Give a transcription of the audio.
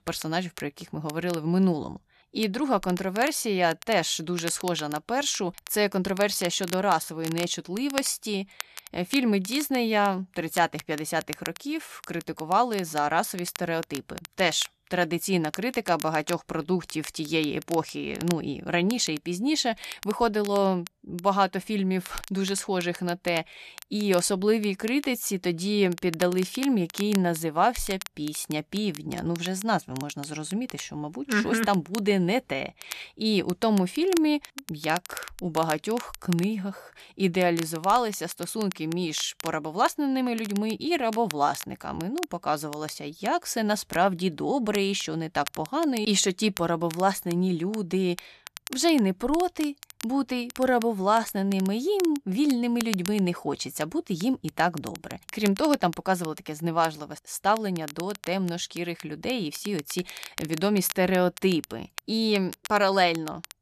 персонажів, про яких ми говорили в минулому, і друга контроверсія теж дуже схожа на першу це контроверсія щодо расової нечутливості. Фільми 30-х-50-х років критикували за расові стереотипи. Теж традиційна критика багатьох продуктів тієї епохи, ну і раніше, і пізніше, виходило. Багато фільмів, дуже схожих на те, і особливій критиці тоді піддали фільм, який називався Пісня Півдня. Ну вже з назви можна зрозуміти, що, мабуть, щось там буде не те. І у тому фільмі, як у багатьох книгах ідеалізувалися стосунки між порабовласненими людьми і рабовласниками, Ну, показувалося, як все насправді добре, і що не так погано, і що ті порабовласнені люди вже й не проти. Бути порабовласненими, їм вільними людьми не хочеться бути їм і так добре. Крім того, там показувало таке зневажливе ставлення до темношкірих людей і всі оці відомі стереотипи і паралельно.